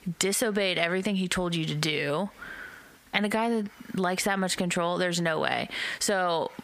disobeyed everything he told you to do, and a guy that, Likes that much control. There's no way. So.